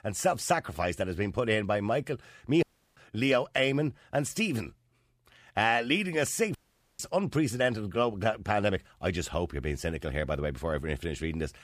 and self-sacrifice that has been put in by Michael, Michal, Leo, Eamon, and Stephen, uh, leading us safely this unprecedented global pandemic. I just hope you're being cynical here, by the way, before everyone finish reading this.